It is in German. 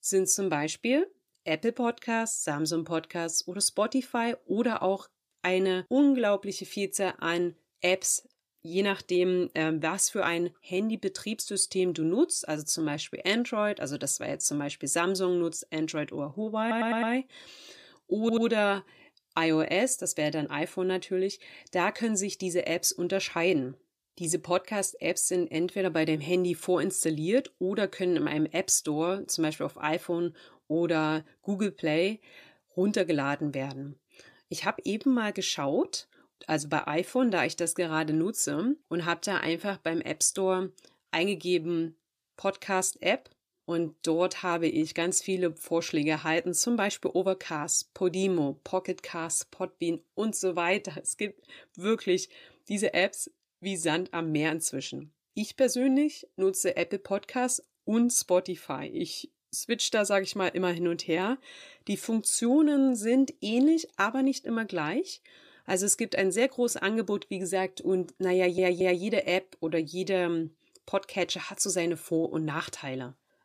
sind zum Beispiel Apple Podcasts, Samsung Podcasts oder Spotify oder auch eine unglaubliche Vielzahl an Apps, Je nachdem, was für ein Handybetriebssystem du nutzt, also zum Beispiel Android, also das war jetzt zum Beispiel Samsung nutzt, Android oder Huawei, oder iOS, das wäre dann iPhone natürlich, da können sich diese Apps unterscheiden. Diese Podcast-Apps sind entweder bei dem Handy vorinstalliert oder können in einem App Store, zum Beispiel auf iPhone oder Google Play, runtergeladen werden. Ich habe eben mal geschaut, also bei iPhone, da ich das gerade nutze und habe da einfach beim App Store eingegeben Podcast-App und dort habe ich ganz viele Vorschläge erhalten, zum Beispiel Overcast, Podemo, Pocketcast, Podbean und so weiter. Es gibt wirklich diese Apps wie Sand am Meer inzwischen. Ich persönlich nutze Apple Podcasts und Spotify. Ich switch da, sage ich mal, immer hin und her. Die Funktionen sind ähnlich, aber nicht immer gleich. Also es gibt ein sehr großes Angebot, wie gesagt, und naja, jede App oder jeder Podcatcher hat so seine Vor- und Nachteile.